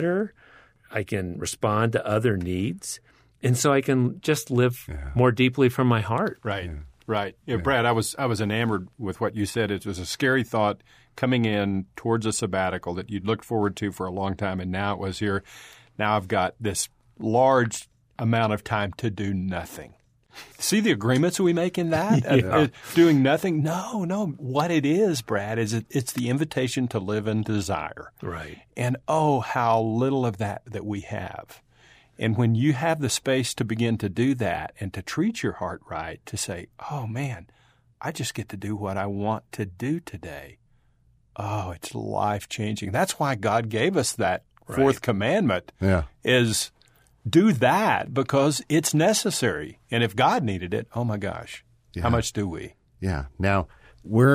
I can respond to other needs, and so I can just live yeah. more deeply from my heart. Right. Yeah. Right. Yeah. Yeah, Brad, I was I was enamored with what you said. It was a scary thought coming in towards a sabbatical that you'd looked forward to for a long time and now it was here. Now I've got this large amount of time to do nothing. See the agreements we make in that yeah. doing nothing. No, no. What it is, Brad, is it, it's the invitation to live and desire. Right. And oh, how little of that that we have. And when you have the space to begin to do that and to treat your heart right, to say, Oh man, I just get to do what I want to do today. Oh, it's life changing. That's why God gave us that fourth right. commandment yeah. is do that because it's necessary and if god needed it oh my gosh yeah. how much do we yeah now